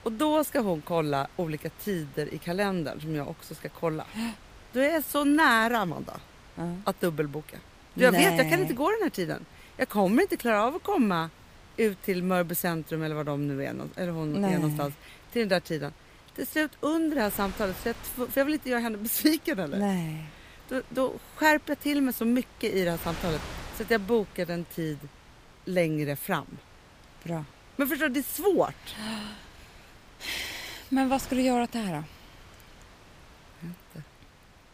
Och Då ska hon kolla olika tider i kalendern som jag också ska kolla. Du är så nära, Amanda, mm. att dubbelboka. Du, jag vet Jag kan inte gå den här tiden. Jag kommer inte klara av att komma ut till Mörby centrum eller var de nu är, Eller hon är någonstans. till den där tiden. Det slut, under det här samtalet, så jag tv- för jag vill inte göra henne besviken eller? Nej. Då, då skärper jag till mig så mycket i det här samtalet Så att jag bokar en tid längre fram. Bra. Men förstår det är svårt! Men vad ska du göra till det här, Jag vet inte.